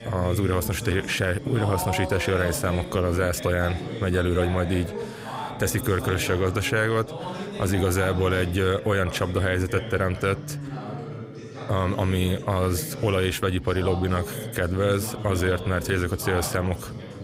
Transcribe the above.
az újrahasznosítási, újrahasznosítási arányszámokkal az Ászlóján megy előre, hogy majd így Teszik körkörösse a gazdaságot, az igazából egy olyan csapda helyzetet teremtett, ami az olaj- és vegyipari lobbynak kedvez. Azért, mert ezek a célszámok a,